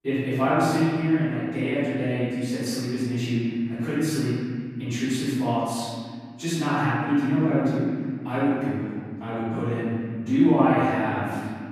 if, if I was sitting here and like day after day, you said sleep is an issue. I couldn't sleep, intrusive thoughts, just not happy. Do you know what I would do? I would Google. I would put in, do I have